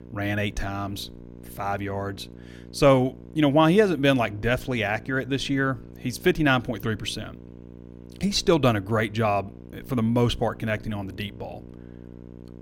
ran eight times, for five yards. So, you know, while he hasn't been like deathly accurate this year, he's fifty nine point three percent. He's still done a great job for the most part, connecting on the deep ball.